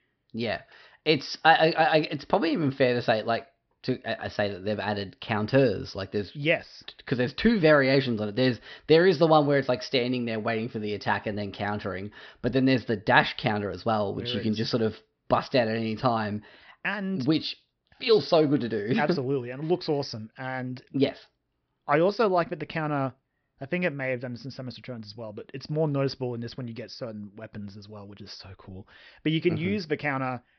yeah. it's I, I, it's probably even fair to say like to I say that they've added counters. Like there's yes, because there's two variations on it. There's there is the one where it's like standing there waiting for the attack and then countering, but then there's the dash counter as well, which there you is. can just sort of bust out at any time, and which feels so good to do absolutely and it looks awesome and yes i also like that the counter i think it may have done some summon returns as well but it's more noticeable in this when you get certain weapons as well which is so cool but you can uh-huh. use the counter